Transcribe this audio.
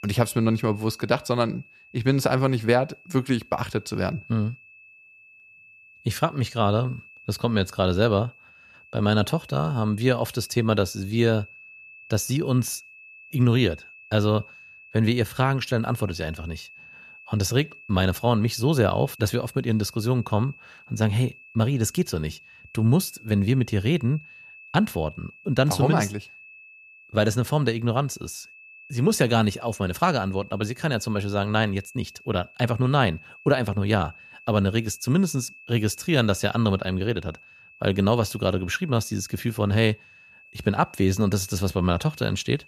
und ich habe es mir noch nicht mal bewusst gedacht, sondern ich bin es einfach nicht wert, wirklich beachtet zu werden. Ich frage mich gerade, das kommt mir jetzt gerade selber. Bei meiner Tochter haben wir oft das Thema, dass wir, dass sie uns ignoriert. Also, wenn wir ihr Fragen stellen, antwortet sie einfach nicht. Und das regt meine Frau und mich so sehr auf, dass wir oft mit ihren Diskussionen kommen und sagen: Hey, Marie, das geht so nicht. Du musst, wenn wir mit dir reden, antworten. Und dann Warum eigentlich? Weil das eine Form der Ignoranz ist. Sie muss ja gar nicht auf meine Frage antworten, aber sie kann ja zum Beispiel sagen, nein, jetzt nicht. Oder einfach nur nein. Oder einfach nur ja. Aber Regis, zumindest registrieren, dass der andere mit einem geredet hat. Weil genau was du gerade geschrieben hast, dieses Gefühl von, hey, ich bin abwesend und das ist das, was bei meiner Tochter entsteht.